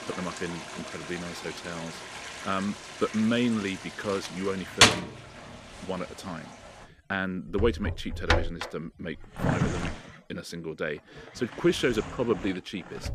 put them up in incredibly nice hotels. Um, but mainly because you only film one at a time, and the way to make cheap television is to make five of them in a single day. So quiz shows are probably the cheapest.